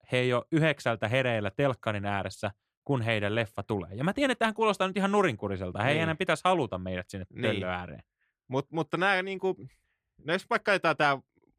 he jo ole yhdeksältä hereillä telkkanin ääressä, kun heidän leffa tulee. Ja mä tiedän, että tähän kuulostaa nyt ihan nurinkuriselta. He niin. ei enää pitäisi haluta meidät sinne niin. ääreen. Mut, Mutta näin niinku, vaikka no